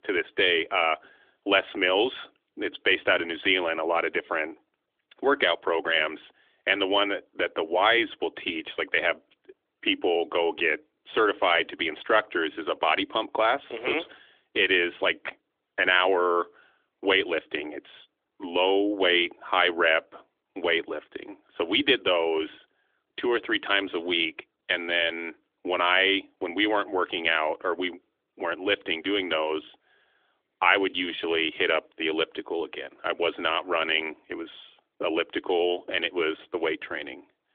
To this day, uh, Les Mills. It's based out of New Zealand. A lot of different workout programs, and the one that, that the Y's will teach, like they have people go get certified to be instructors, is a body pump class. Mm-hmm. So it's, it is like an hour weightlifting. It's low weight, high rep weightlifting. So we did those two or three times a week and then when i when we weren't working out or we weren't lifting doing those i would usually hit up the elliptical again i was not running it was elliptical and it was the weight training